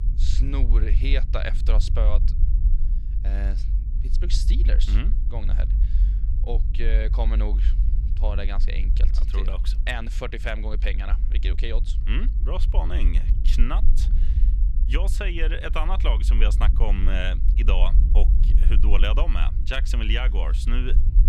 snorheta efter att ha spöat uh, Pittsburgh Steelers mm. gångna heller. Och, och uh, kommer nog ta det ganska enkelt, En Jag tror det också. And 45 gånger pengarna, vilket är okej okay odds mm. bra spaning, knatt jag säger ett annat lag som vi har snackat om idag och hur dåliga de är. Jacksonville Jaguars, nu